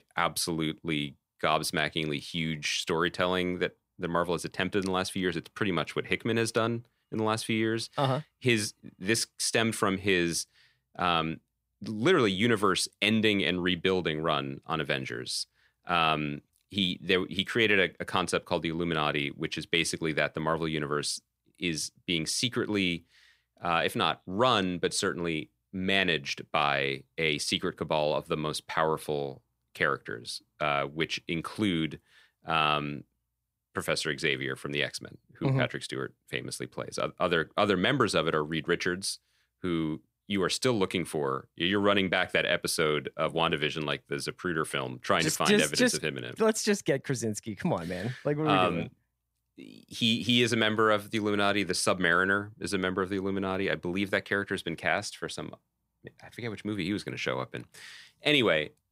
absolutely gobsmackingly huge storytelling that Marvel has attempted in the last few years, it's pretty much what Hickman has done in the last few years. Uh-huh. His This stemmed from his um, literally universe ending and rebuilding run on Avengers. Um, he, there, he created a, a concept called the Illuminati, which is basically that the Marvel universe is being secretly, uh, if not run, but certainly managed by a secret cabal of the most powerful characters, uh, which include um, Professor Xavier from the X Men, who mm-hmm. Patrick Stewart famously plays. Other other members of it are Reed Richards, who. You are still looking for you're running back that episode of WandaVision like the Zapruder film, trying just, to find just, evidence just, of him in it. Let's just get Krasinski. Come on, man. Like what are we um, doing? He he is a member of the Illuminati, the submariner is a member of the Illuminati. I believe that character has been cast for some I forget which movie he was going to show up in. Anyway,